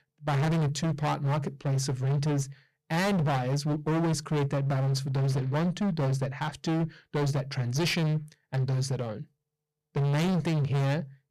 by having a two-part marketplace of renters, and buyers will always create that balance for those that want to, those that have to, those that transition, and those that own. The main thing here